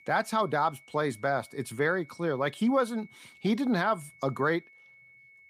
That's how Dobbs plays best. It's very clear. Like he wasn't he didn't have a great